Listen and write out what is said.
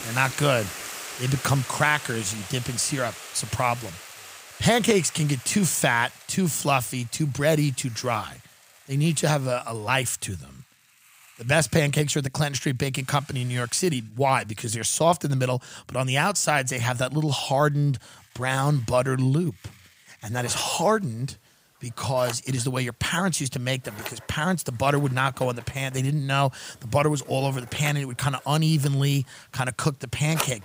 They're not good. They become crackers. You dip in syrup. It's a problem. Pancakes can get too fat, too fluffy, too bready, too dry. They need to have a, a life to them. The best pancakes are the Clinton Street Baking Company in New York City. Why? Because they're soft in the middle, but on the outsides they have that little hardened brown butter loop, and that is hardened because it is the way your parents used to make them because parents the butter would not go in the pan they didn't know the butter was all over the pan and it would kind of unevenly kind of cook the